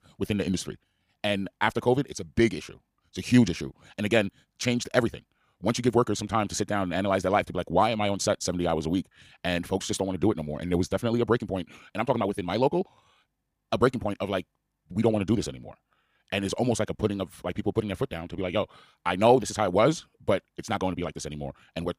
within the industry and after covid it's a big issue it's a huge issue and again changed everything once you give workers some time to sit down and analyze their life to be like why am i on set 70 hours a week and folks just don't want to do it no more and there was definitely a breaking point and i'm talking about within my local a breaking point of like we don't want to do this anymore and it's almost like a putting of like people putting their foot down to be like, yo, I know this is how it was, but it's not going to be like this anymore. And we're